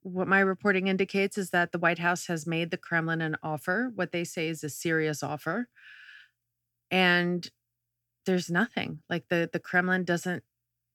what my reporting indicates is that the White House has made the Kremlin an offer, what they say is a serious offer. And there's nothing like the the Kremlin doesn't,